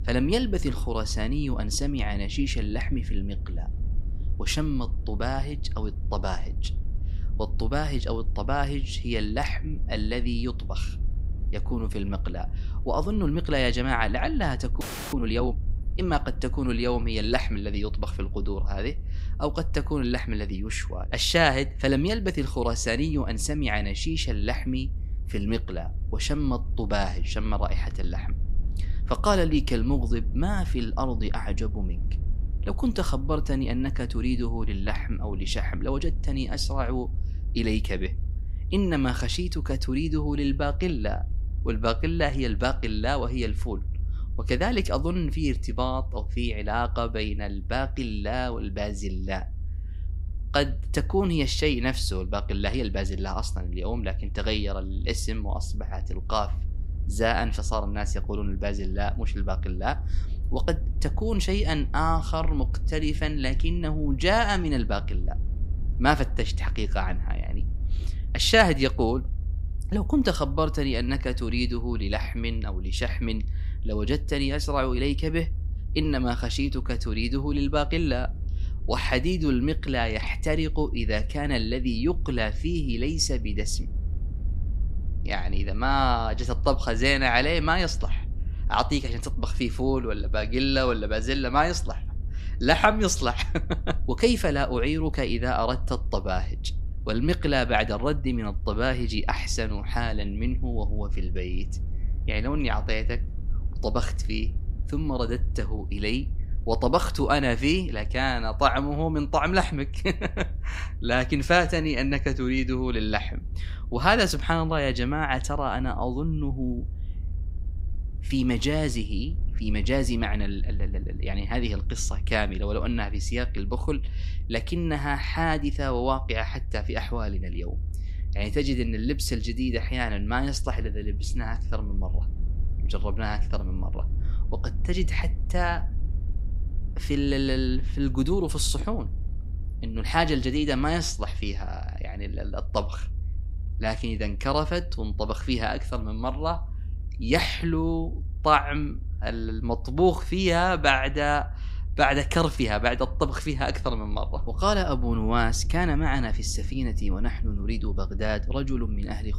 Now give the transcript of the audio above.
فلم يلبث الخراساني أن سمع نشيش اللحم في المقلا وشم الطباهج أو الطباهج والطباهج أو الطباهج هي اللحم الذي يطبخ يكون في المقلى وأظن المقلى يا جماعة لعلها تكون اليوم إما قد تكون اليوم هي اللحم الذي يطبخ في القدور هذه أو قد تكون اللحم الذي يشوى الشاهد فلم يلبث الخراساني أن سمع نشيش اللحم في المقلى وشم الطباه شم رائحة اللحم فقال لي كالمغضب ما في الأرض أعجب منك لو كنت خبرتني أنك تريده للحم أو لشحم لوجدتني أسرع إليك به إنما خشيتك تريده للباقلة والباقي الله هي الباقي الله وهي الفول. وكذلك اظن في ارتباط او في علاقه بين الباقي لا قد تكون هي الشيء نفسه الباقي لا هي البازلة اصلا اليوم لكن تغير الاسم واصبحت القاف زاء فصار الناس يقولون البازلة مش الباقي لا. وقد تكون شيئا اخر مختلفا لكنه جاء من الباقي لا. ما فتشت حقيقه عنها يعني. الشاهد يقول: لو كنت خبرتني أنك تريده للحم أو لشحم لوجدتني أسرع إليك به إنما خشيتك تريده للباقلة وحديد المقلى يحترق إذا كان الذي يقلى فيه ليس بدسم يعني إذا ما جت الطبخة زينة عليه ما يصلح أعطيك عشان تطبخ فيه فول ولا باقله ولا بازلة ما يصلح لحم يصلح وكيف لا أعيرك إذا أردت الطباهج والمقلى بعد الرد من الطباهج أحسن حالا منه وهو في البيت، يعني لو أني أعطيتك وطبخت فيه ثم رددته إلي وطبخت أنا فيه لكان طعمه من طعم لحمك، لكن فاتني أنك تريده للحم، وهذا سبحان الله يا جماعة ترى أنا أظنه في مجازه في مجازي معنى يعني هذه القصه كامله ولو انها في سياق البخل لكنها حادثه وواقعه حتى في احوالنا اليوم يعني تجد ان اللبس الجديد احيانا ما يصلح اذا لبسناه اكثر من مره وجربناها اكثر من مره وقد تجد حتى في في القدور وفي الصحون أن الحاجه الجديده ما يصلح فيها يعني الطبخ لكن اذا انكرفت وانطبخ فيها اكثر من مره يحلو طعم المطبوخ فيها بعد بعد كرفها بعد الطبخ فيها اكثر من مره، وقال ابو نواس: كان معنا في السفينه ونحن نريد بغداد رجل من اهل